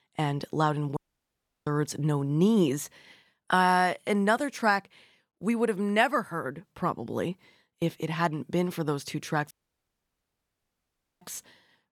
and loudon wainwright third's no knees uh, another track we would have never heard probably if it hadn't been for those two tracks connects